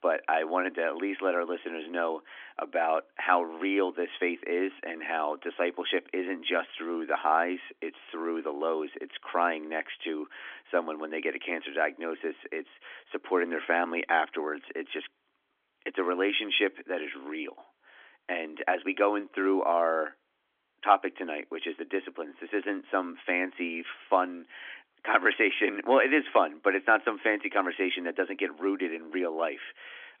but I wanted to at least let our listeners know about how real this faith is and how discipleship isn't just through the highs, it's through the lows. It's crying next to someone when they get a cancer diagnosis, it's supporting their family afterwards. It's just it's a relationship that is real and as we go in through our topic tonight which is the disciplines this isn't some fancy fun conversation well it is fun but it's not some fancy conversation that doesn't get rooted in real life